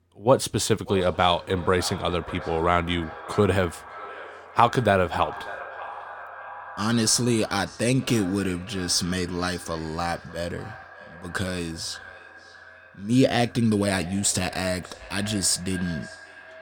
what specifically about embracing other people around you could have how could that have helped honestly i think it would have just made life a lot better because me acting the way i used to act i just didn't